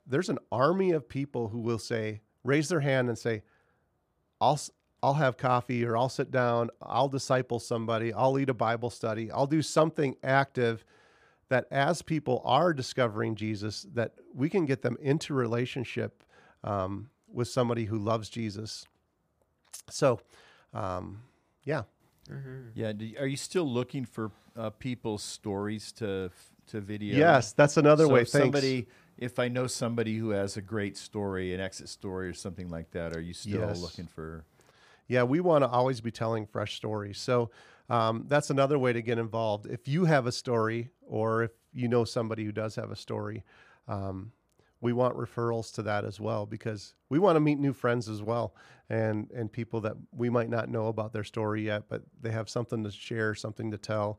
there's an army of people who will say raise their hand and say i'll i'll have coffee or i'll sit down i'll disciple somebody i'll lead a bible study i'll do something active that as people are discovering jesus that we can get them into relationship um, with somebody who loves Jesus. So, um, yeah. Yeah. Are you still looking for, uh, people's stories to, to video? Yes. That's another so way. If somebody, if I know somebody who has a great story, an exit story or something like that, are you still yes. looking for? Yeah. We want to always be telling fresh stories. So, um, that's another way to get involved. If you have a story or if you know somebody who does have a story, um, we want referrals to that as well because we want to meet new friends as well and and people that we might not know about their story yet, but they have something to share, something to tell,